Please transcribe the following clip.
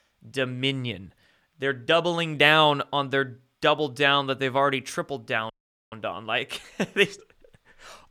Dominion. They're doubling down on their doubled down that they've already tripled down on like